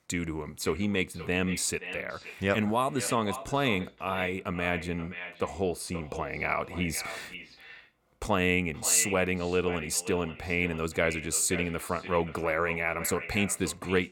do to him. So he makes them sit there. Yep. And while the song is playing, I imagine the whole scene playing out. He's. Playing and he's sweating a little and he's still in pain and those guys are just sitting in the front row glaring at him so it paints this great